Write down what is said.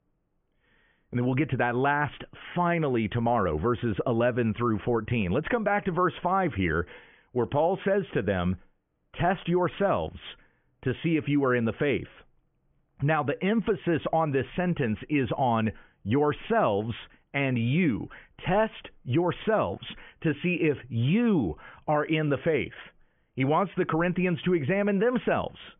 And then we'll get to that last finally tomorrow, verses 11 through 14. Let's come back to verse 5 here, where Paul says to them, Test yourselves to see if you are in the faith. Now, the emphasis on this sentence is on yourselves and you. Test yourselves to see if you are in the faith. He wants the Corinthians to examine themselves.